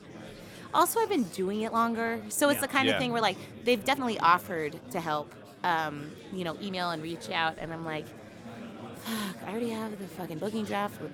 also I've been doing it longer. So it's yeah. the kind yeah. of thing where like they've definitely offered to help um you know email and reach out and I'm like fuck i already have the fucking booking draft with